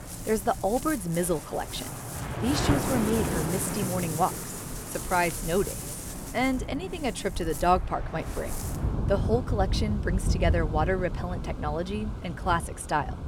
c'è the la Collection. These shoes were made for misty morning walks, surprise snow days, and anything a trip to the dog park might bring. The whole collection brings together water repellent technology and classic style,